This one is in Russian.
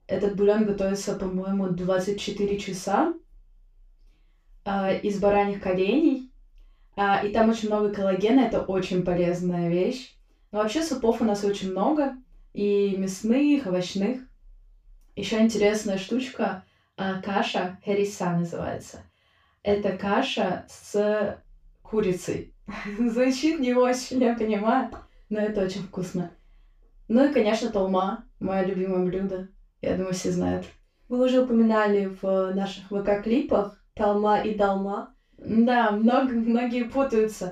этот бульон готовится, по-моему, 24 часа. Uh, из бараньих коленей uh, и там очень много коллагена это очень полезная вещь. Но вообще супов у нас очень много: и мясных, и овощных еще интересная штучка uh, каша Хериса называется. Это каша с курицей. Звучит не очень, я понимаю, но это очень вкусно. Ну и, конечно, толма мое любимое блюдо. Я думаю, все знают. Вы уже упоминали в наших ВК-клипах. Талма и Далма. Да, много, многие путаются.